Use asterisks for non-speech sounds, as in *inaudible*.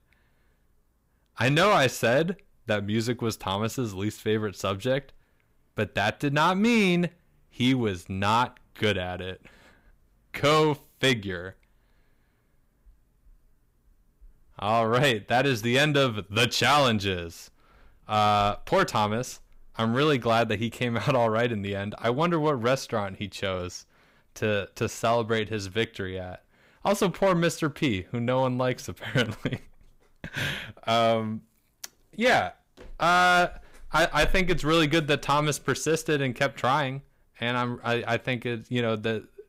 I know I said that music was Thomas's least favorite subject, but that did not mean he was not good at it. Go figure. Alright, that is the end of the challenges. Uh poor Thomas. I'm really glad that he came out alright in the end. I wonder what restaurant he chose to to celebrate his victory at. Also poor Mr. P, who no one likes apparently. *laughs* um Yeah. Uh I, I think it's really good that Thomas persisted and kept trying. And I'm, i I think it you know that